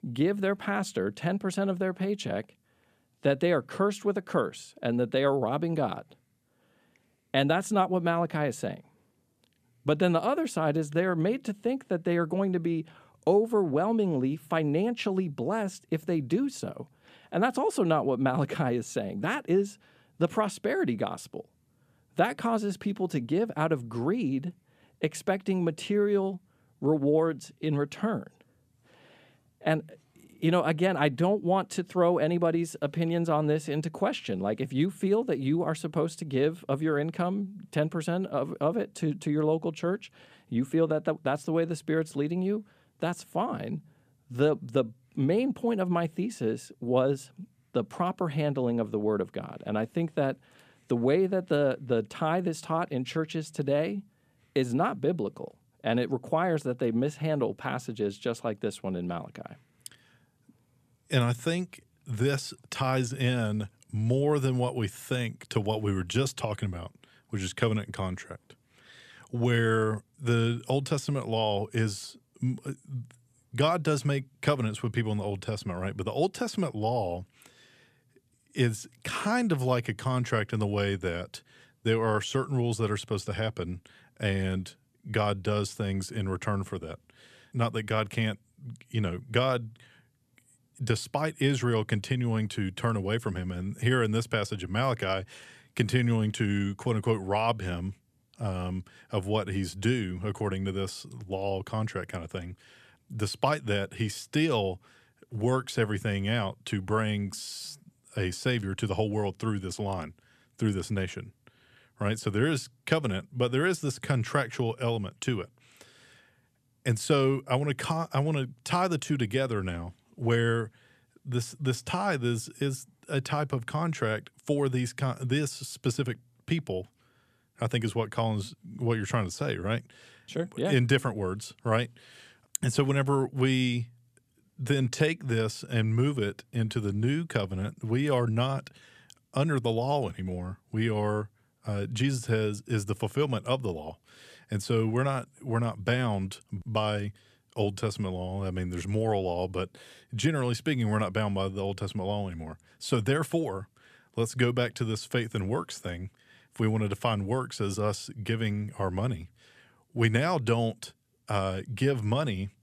Give their pastor 10% of their paycheck that they are cursed with a curse and that they are robbing God. And that's not what Malachi is saying. But then the other side is they are made to think that they are going to be overwhelmingly financially blessed if they do so. And that's also not what Malachi is saying. That is the prosperity gospel. That causes people to give out of greed, expecting material rewards in return and you know again i don't want to throw anybody's opinions on this into question like if you feel that you are supposed to give of your income 10% of, of it to, to your local church you feel that that's the way the spirit's leading you that's fine the, the main point of my thesis was the proper handling of the word of god and i think that the way that the, the tithe is taught in churches today is not biblical and it requires that they mishandle passages just like this one in Malachi. And I think this ties in more than what we think to what we were just talking about, which is covenant and contract. Where the Old Testament law is God does make covenants with people in the Old Testament, right? But the Old Testament law is kind of like a contract in the way that there are certain rules that are supposed to happen and God does things in return for that. Not that God can't, you know, God, despite Israel continuing to turn away from him, and here in this passage of Malachi, continuing to quote unquote rob him um, of what he's due according to this law contract kind of thing, despite that, he still works everything out to bring a savior to the whole world through this line, through this nation. Right, so there is covenant, but there is this contractual element to it, and so I want to con- I want to tie the two together now, where this this tithe is is a type of contract for these con- this specific people, I think is what Collins what you're trying to say, right? Sure. Yeah. In different words, right? And so whenever we then take this and move it into the new covenant, we are not under the law anymore. We are uh, jesus has is the fulfillment of the law and so we're not we're not bound by old testament law i mean there's moral law but generally speaking we're not bound by the old testament law anymore so therefore let's go back to this faith and works thing if we want to define works as us giving our money we now don't uh, give money